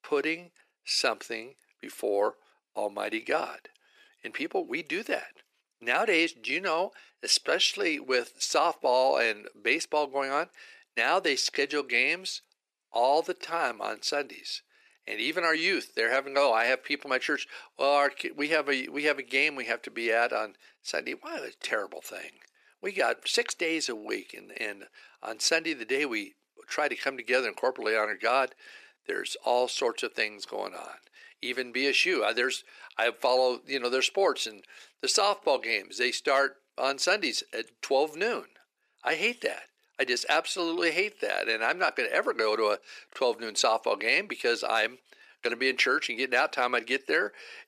Putting something before Almighty God. And people, we do that. Nowadays, do you know, especially with softball and baseball going on, now they schedule games all the time on Sundays. And even our youth, they're having, oh, I have people in my church, well, our, we have a we have a game we have to be at on Sunday. What a terrible thing. We got six days a week, and, and on Sunday, the day we try to come together and corporately honor God, there's all sorts of things going on. Even BSU, there's I follow you know their sports and the softball games. They start on Sundays at twelve noon. I hate that. I just absolutely hate that, and I'm not going to ever go to a twelve noon softball game because I'm going to be in church and getting out. Time I'd get there,